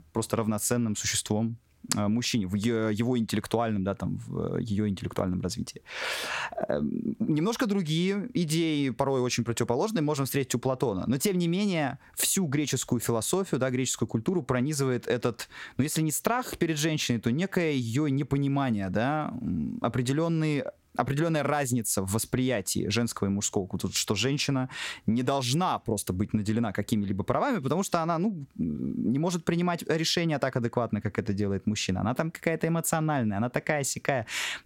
просто равноценным существом мужчине в его интеллектуальном да там в ее интеллектуальном развитии немножко другие идеи порой очень противоположные можем встретить у платона но тем не менее всю греческую философию да греческую культуру пронизывает этот но ну, если не страх перед женщиной то некое ее непонимание да определенный Определенная разница в восприятии женского и мужского, что женщина не должна просто быть наделена какими-либо правами, потому что она ну, не может принимать решения так адекватно, как это делает мужчина. Она там какая-то эмоциональная, она такая сякая